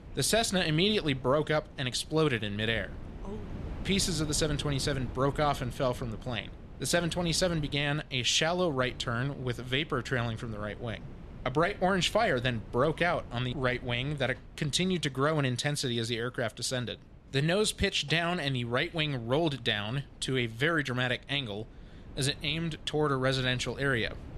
The Cessna immediately broke up and exploded in midair. Oh. Pieces of the 727 broke off and fell from the plane. The 727 began a shallow right turn with vapor trailing from the right wing. A bright orange fire then broke out on the right wing that continued to grow in intensity as the aircraft descended. The nose pitched down and the right wing rolled down to a very dramatic angle as it aimed toward a residential area.